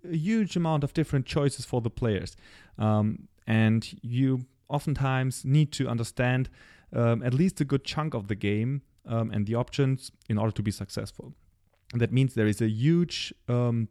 a huge amount of different choices for the players, um, and you oftentimes need to understand um, at least a good chunk of the game. Um, and the options in order to be successful. And that means there is a huge um,